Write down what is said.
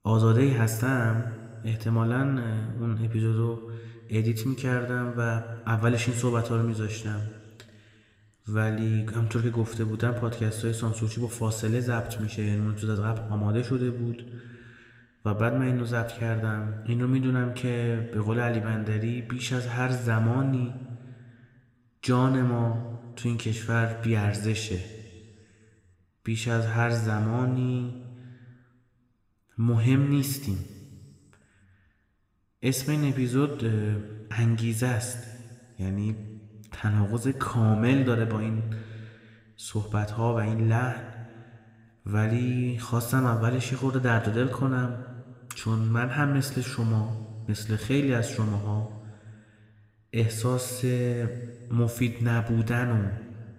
آزاده ای هستم احتمالا اون اپیزود رو ادیت می کردم و اولش این صحبت ها رو میذاشتم ولی همطور که گفته بودم پادکست های سانسورچی با فاصله ضبط میشه یعنی اون از قبل آماده شده بود و بعد من اینو ضبط کردم این رو می دونم که به قول علی بندری بیش از هر زمانی جان ما تو این کشور بیارزشه بیش از هر زمانی مهم نیستیم اسم این اپیزود انگیزه است یعنی تناقض کامل داره با این صحبت ها و این لحن ولی خواستم یه خورده درد و دل کنم چون من هم مثل شما مثل خیلی از شماها احساس مفید نبودن و